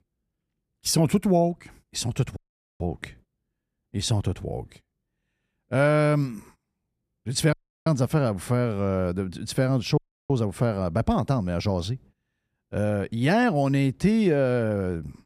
qui sont tout woke. Ils sont tout woke. Ils sont tout woke. Euh, j'ai différentes affaires à vous faire, euh, de différentes choses à vous faire, euh, ben pas entendre, mais à jaser. Euh, hier, on a été euh,